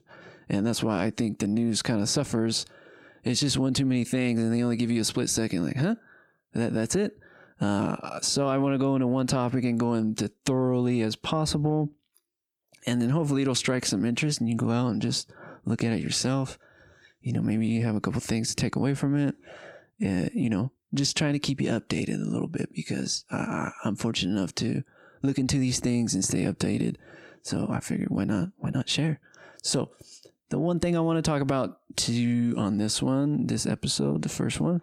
and that's why I think the news kind of suffers it's just one too many things and they only give you a split second like huh that that's it uh, so I want to go into one topic and go into thoroughly as possible and then hopefully it'll strike some interest and you go out and just look at it yourself you know maybe you have a couple things to take away from it, it you know just trying to keep you updated a little bit because I, I, i'm fortunate enough to look into these things and stay updated. So I figured why not, why not share? So the one thing I want to talk about to you on this one, this episode, the first one